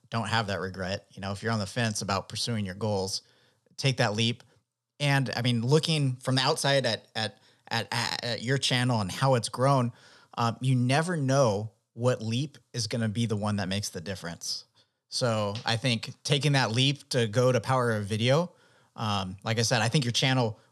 don't have that regret you know if you're on the fence about pursuing your goals take that leap and i mean looking from the outside at at, at, at your channel and how it's grown um, you never know what leap is going to be the one that makes the difference so i think taking that leap to go to power of video um, like i said i think your channel